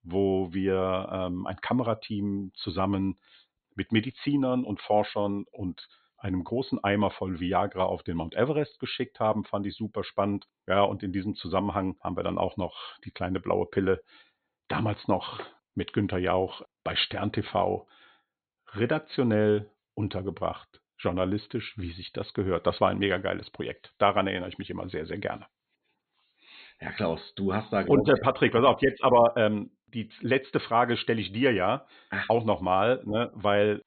wo wir ähm, ein Kamerateam zusammen mit Medizinern und Forschern und einem großen Eimer voll Viagra auf den Mount Everest geschickt haben. Fand ich super spannend. Ja, und in diesem Zusammenhang haben wir dann auch noch die kleine blaue Pille damals noch mit Günther Jauch bei Stern TV redaktionell untergebracht. Journalistisch, wie sich das gehört. Das war ein mega geiles Projekt. Daran erinnere ich mich immer sehr, sehr gerne. Ja, Klaus, du hast da und Patrick, was auch jetzt. Aber ähm, die letzte Frage stelle ich dir ja Ach. auch nochmal, ne, weil